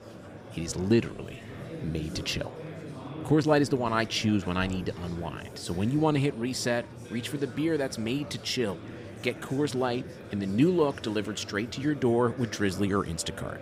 It is literally made to chill. Coors Light is the one I choose when I need to unwind. So when you want to hit reset, reach for the beer that's made to chill. Get Coors Light in the new look delivered straight to your door with Drizzly or